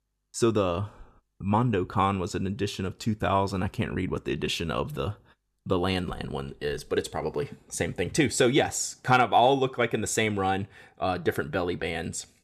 So the Mondo Con was an edition of two thousand. I can't read what the edition of the the land, land one is, but it's probably the same thing too. So yes, kind of all look like in the same run, uh different belly bands.